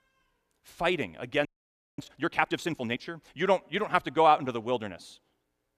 fighting against your captive, sinful nature. You don't, you don't have to go out into the wilderness.